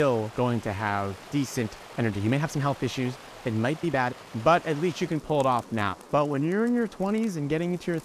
going to have decent energy. You may have some health issues. It might be bad, but at least you can pull it off now. But when you're in your 20s and getting into your